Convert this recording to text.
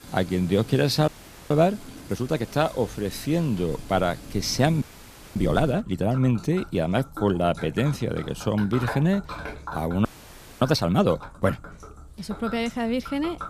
a quien Dios quiere salvar, resulta que está ofreciendo para que sean violadas, literalmente, y además con la apetencia de que son vírgenes, a unos desalmados. Bueno. sus propias hijas vírgenes,